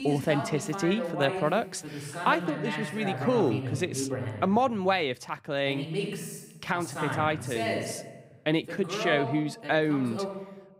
authenticity for their products. I thought this was really cool because it's a modern way of tackling counterfeit items and it could show who's owned